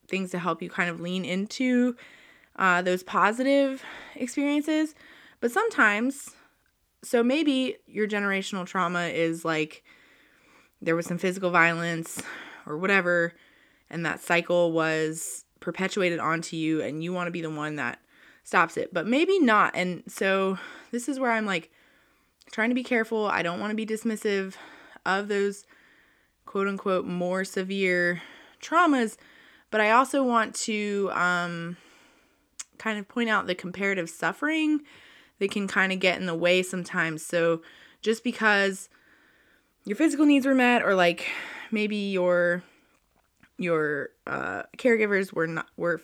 things to help you kind of lean into uh, those positive experiences. But sometimes, so maybe your generational trauma is like there was some physical violence. Or whatever, and that cycle was perpetuated onto you, and you want to be the one that stops it, but maybe not. And so, this is where I'm like trying to be careful. I don't want to be dismissive of those quote unquote more severe traumas, but I also want to um, kind of point out the comparative suffering that can kind of get in the way sometimes. So, just because your physical needs were met, or like maybe your your uh, caregivers were not were